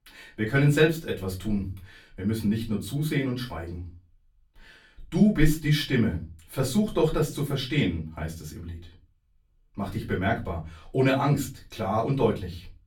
Wir können selbst etwas tun. Wir müssen nicht nur zusehen und schweigen. Du bist die Stimme. Versuch doch das zu verstehen, heißt es im Lied. Mach dich bemerkbar, ohne Angst, klar und deutlich.